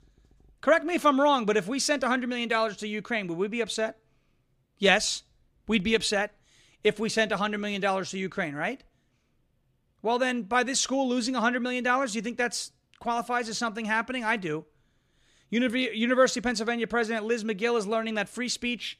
Correct me if I'm wrong, but if we sent $100 million to Ukraine, would we be upset? Yes, we'd be upset if we sent $100 million to Ukraine, right? Well, then by this school losing $100 million, do you think that qualifies as something happening? I do. University of Pennsylvania President Liz McGill is learning that free speech